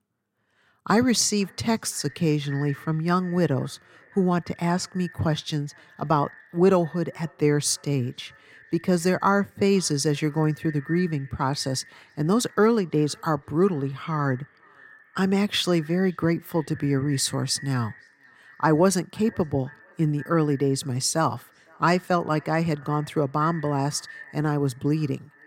I receive texts occasionally from young widows who want to ask me questions about widowhood at their stage because there are phases as you're going through the grieving process, and those early days are brutally hard. I'm actually very grateful to be a resource now. I wasn't capable in the early days myself. I felt like I had gone through a bomb blast and I was bleeding.